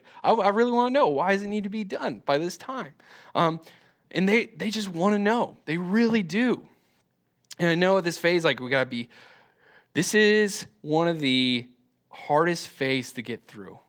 I, I really want to know. Why does it need to be done by this time? Um, and they, they just want to know. They really do and i know this phase like we got to be this is one of the hardest phases to get through